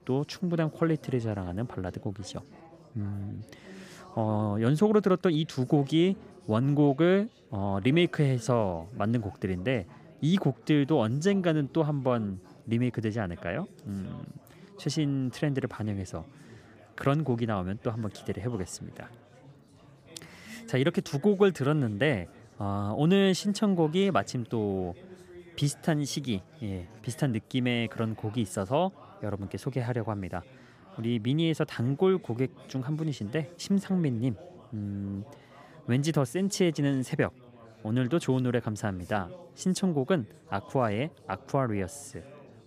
충분한 퀄리티를 자랑하는 발라드 곡이죠. 음, 어, 연속으로 들었던 이두 곡이 원곡을 어, 리메이크해서 만든 곡들인데 이 곡들도 언젠가는 또 한번 리메이크되지 않을까요? 음, 최신 트렌드를 반영해서 그런 곡이 나오면 또 한번 기대를 해보겠습니다. 자 이렇게 두 곡을 들었는데 어, 오늘 신청곡이 마침 또 비슷한 시기, 예, 비슷한 느낌의 그런 곡이 있어서 여러분께 소개하려고 합니다 우리 미니에서 단골 고객 중한 분이신데 심상민님 음. 왠지 더 센치해지는 새벽 오늘도 좋은 노래 감사합니다 신청곡은 아쿠아의 아쿠아 리어스